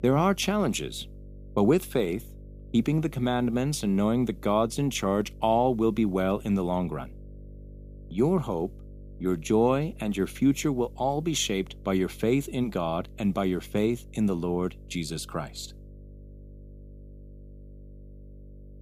There are challenges, but with faith, keeping the commandments, and knowing that God's in charge, all will be well in the long run. Your hope, your joy, and your future will all be shaped by your faith in God and by your faith in the Lord Jesus Christ.